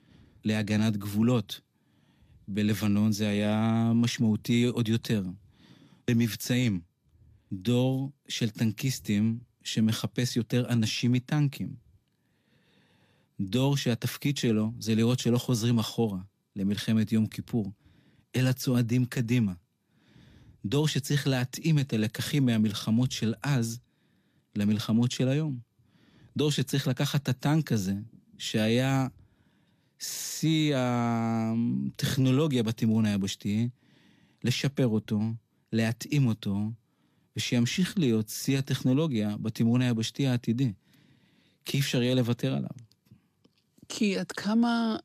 להגנת גבולות. בלבנון זה היה משמעותי עוד יותר. במבצעים, דור של טנקיסטים שמחפש יותר אנשים מטנקים. דור שהתפקיד שלו זה לראות שלא חוזרים אחורה למלחמת יום כיפור, אלא צועדים קדימה. דור שצריך להתאים את הלקחים מהמלחמות של אז למלחמות של היום. דור שצריך לקחת את הטנק הזה, שהיה שיא הטכנולוגיה בתמרון היבשתי, לשפר אותו, להתאים אותו, ושימשיך להיות שיא הטכנולוגיה בתמרון היבשתי העתידי, כי אי אפשר יהיה לוותר עליו. כי עד כמה